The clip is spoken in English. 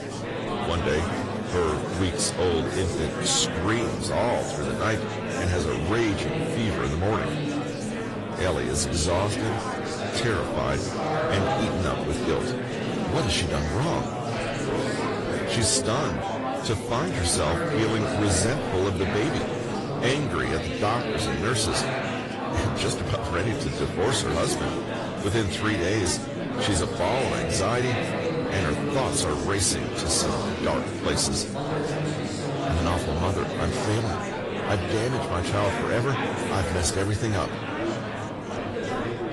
One day, her weeks old infant screams all through the night and has a raging fever in the morning. Ellie is exhausted, terrified, and eaten up with guilt. What has she done wrong? She's stunned to find herself feeling resentful of the baby, angry at the doctors and nurses, and just about ready to divorce her husband. Within three days, she's a ball of anxiety, and her thoughts are racing to some Dark places. I'm an awful mother. I'm failing. I've damaged my child forever. I've messed everything up.